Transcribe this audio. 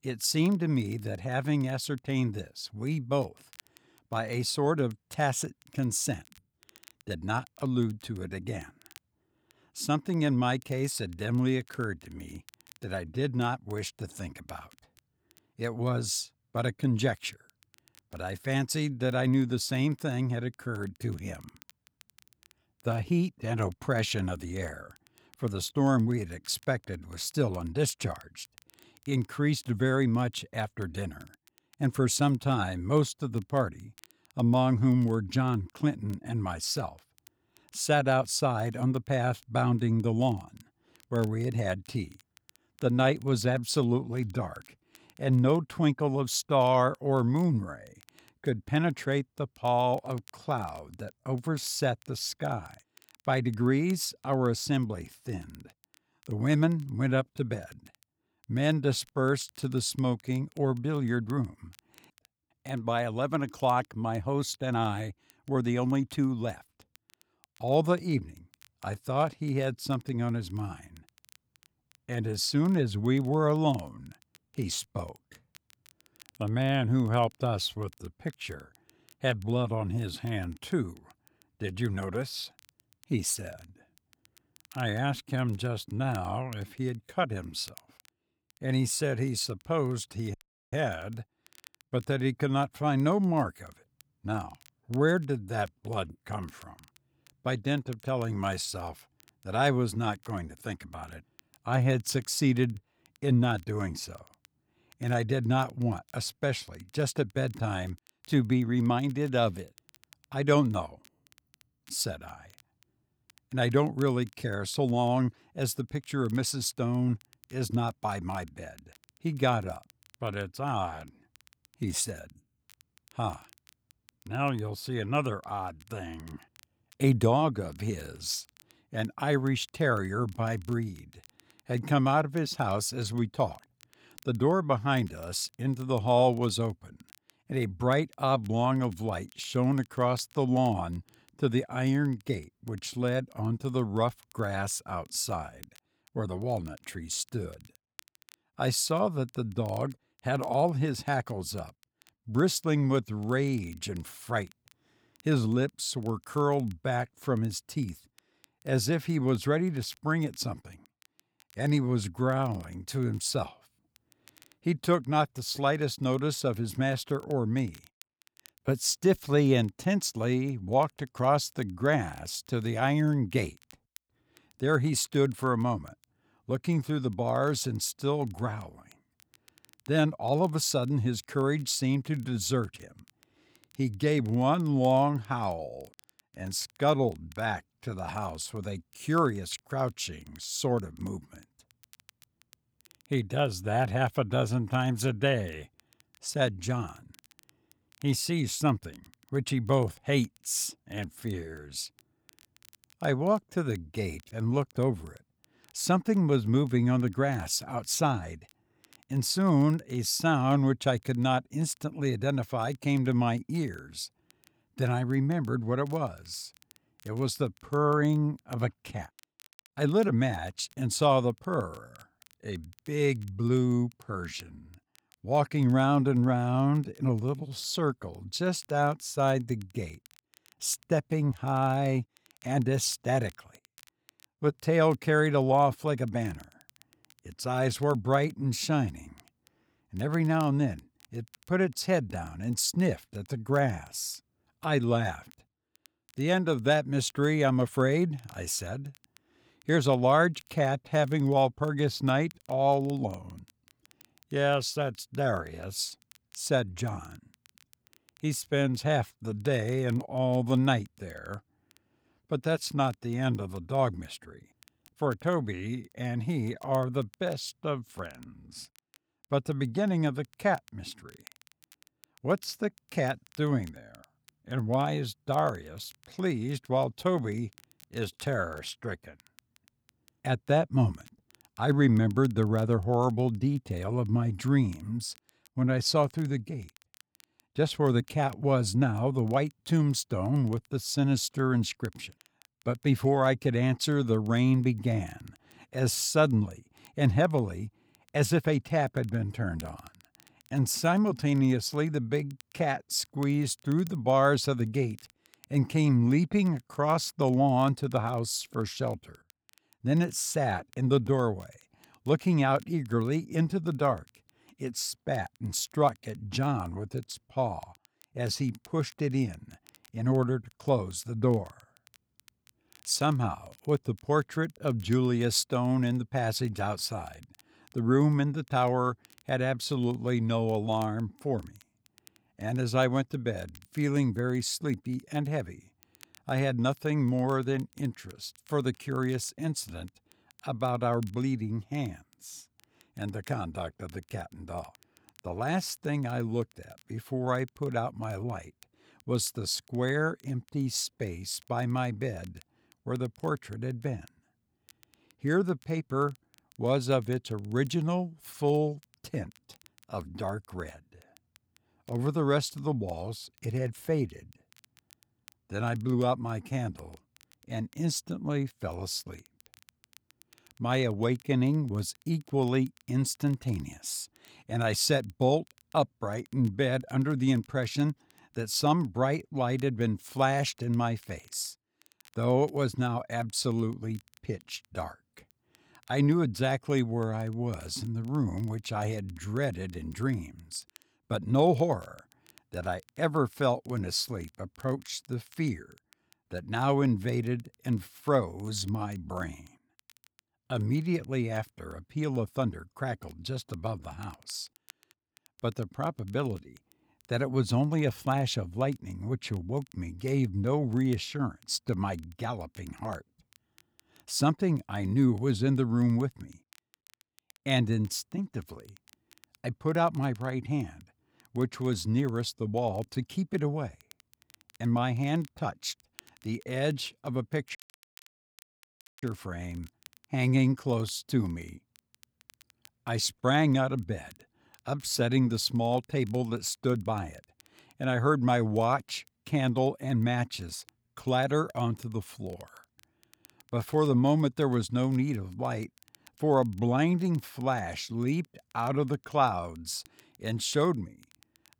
It seemed to me that having ascertained this, we both, by a sort of tacit consent, did not allude to it again. Something in my case had dimly occurred to me that I did not wish to think about. It was but a conjecture, but I fancied that I knew the same thing had occurred to him. The heat and oppression of the air, for the storm we had expected was still undischarged, increased very much after dinner, and for some time most of the party, among whom were John Clinton and myself, sat outside on the path bounding the lawn where we had had tea. The night was absolutely dark, and no twinkle of star or moon ray could penetrate the pall of cloud that overset the sky. By degrees our assembly thinned. The women went up to bed, men dispersed to the smoking or billiard room. And by eleven o'clock, my host and I were the only two left. All the evening, I thought he had something on his mind. And as soon as we were alone, he spoke. The man who helped us with the picture had blood on his hand, too. Did you notice? He said. I asked him just now if he had cut himself, and he said he supposed he had but that he could not find no mark of it now where did that blood come from by dint of telling myself that i was not going to think about it i had succeeded in not doing so and i did not want especially just at bedtime to be reminded of it. i don't know said i and i don't really care so long as the picture of missus stone is not by my bed he got up but it's odd. He said. Ha! Huh. Now you'll see another odd thing. A dog of his, an Irish terrier by breed, had come out of his house as we talked. The door behind us into the hall was open, and a bright oblong of light shone across the lawn to the iron gate which led on to the rough grass outside, where the walnut tree stood. I saw that the dog. Had all his hackles up, bristling with rage and fright. His lips were curled back from his teeth, as if he was ready to spring at something, and he was growling to himself. He took not the slightest notice of his master or me, but stiffly and tensely walked across the grass to the iron gate. There he stood for a moment, looking through the bars and still growling then all of a sudden his courage seemed to desert him he gave one long howl and scuttled back to the house with a curious crouching sort of movement he does that half a dozen times a day said john he sees something which he both hates and fears i walked to the gate and looked over it something was moving on the grass outside and soon a sound which i could not instantly identify came to my ears then i remembered what it was it was the purring of a cat i lit a match and saw the purr a big blue persian walking round and round in a little circle just outside the gate stepping high and aesthetically with tail carried aloft like a banner its eyes were bright and shining, and every now and then it put its head down and sniffed at the grass. I laughed. The end of that mystery, I'm afraid, I said. Here's a large cat having Walpurgis night all alone. Yes, that's Darius, said John. He spends half the day and all the night there. But that's not the end of the dog mystery. For Toby and he are the best of friends. But the beginning of the cat mystery. What's the cat doing there, and why is Darius pleased while Toby is terror stricken? At that moment, I remembered the rather horrible detail of my dreams when I saw through the gate, just where the cat was now, the white tombstone with the sinister inscription. But before I could answer, the rain began, as suddenly and heavily as if a tap had been turned on, and simultaneously the big cat squeezed through the bars of the gate and came leaping across the lawn to the house for shelter. Then it sat in the doorway, looking out eagerly into the dark. It spat and struck at John with its paw as he pushed it in in order to close the door. Somehow, with the portrait of Julia Stone in the passage outside, the room in the tower had absolutely no alarm for me. And as I went to bed, feeling very sleepy and heavy, I had nothing more than interest for the curious incident about our bleeding hands and the conduct of the cat and dog. The last thing I looked at before I put out my light was the square, empty space by my bed. Where the portrait had been. Here the paper was of its original full tint of dark red. Over the rest of the walls it had faded. Then I blew out my candle and instantly fell asleep. My awakening was equally instantaneous, and I sat bolt upright in bed under the impression that some bright light had been flashed in my face. Though it was now absolutely pitch dark, I knew exactly where I was in the room which I had dreaded in dreams, but no horror that I ever felt when asleep approached the fear that now invaded and froze my brain. Immediately after, a peal of thunder crackled just above the house, but the probability that it was only a flash of lightning which awoke me gave no reassurance to my galloping heart. Something I knew was in the room with me, and instinctively I put out my right hand, which was nearest the wall, to keep it away, and my hand touched the edge of a picture frame hanging close to me. I sprang out of bed, upsetting the small table that stood by it. And I heard my watch, candle, and matches clatter onto the floor. But for the moment there was no need of light, for a blinding flash leaped out of the clouds and showed me